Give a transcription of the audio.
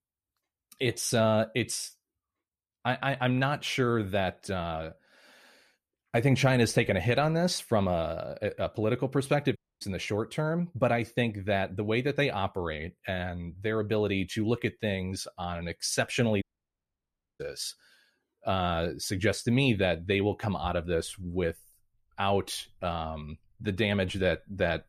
it's uh it's i i i'm not sure that uh I think China's has taken a hit on this from a, a political perspective, least in the short term. But I think that the way that they operate and their ability to look at things on an exceptionally basis uh, suggests to me that they will come out of this with out um, the damage that that